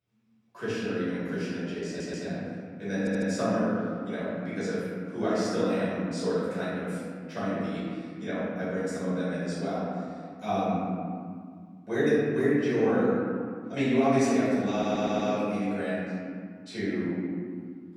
Christian or even Christian adjacent, yeah. and then some are you know because of who i still am sort of kind of trying to be you know i bring some of them in as well um, where did where did your i mean you obviously have to love amy grant to